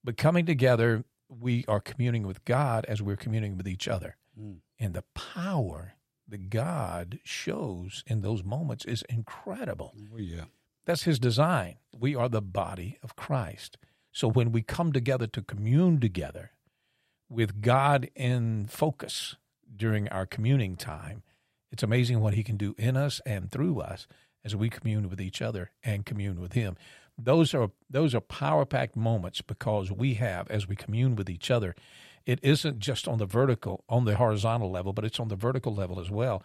But coming together, we are communing with God as we're communing with each other. Mm. And the power that God shows in those moments is incredible. Oh, yeah. That's His design. We are the body of Christ. So when we come together to commune together with God in focus during our communing time, it's amazing what He can do in us and through us. As we commune with each other and commune with him. Those are those are power-packed moments because we have, as we commune with each other, it isn't just on the vertical, on the horizontal level, but it's on the vertical level as well,